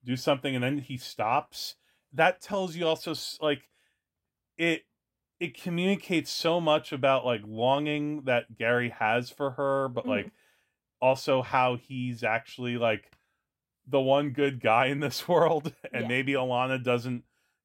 do something. And then he stops. That tells you also like it, it communicates so much about like longing that Gary has for her, but mm-hmm. like also how he's actually like, the one good guy in this world, and yeah. maybe Alana doesn't.